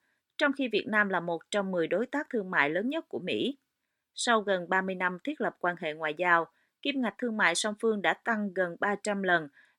trong khi Việt Nam là một trong 10 đối tác thương mại lớn nhất của Mỹ. Sau gần 30 năm thiết lập quan hệ ngoại giao, kim ngạch thương mại song phương đã tăng gần 300 lần,